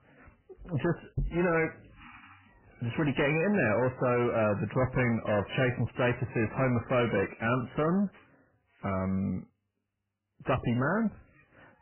Just you know just really getting it in there also uh, the dropping of chase and Status's homophobic anthem um duppy man